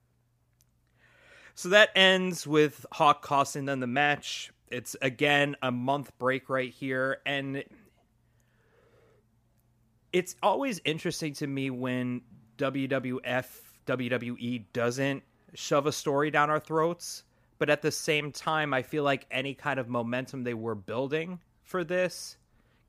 So that ends with Hawk costing them the match. It's again a month break right here. And it's always interesting to me when WWF, WWE doesn't shove a story down our throats. But at the same time, I feel like any kind of momentum they were building for this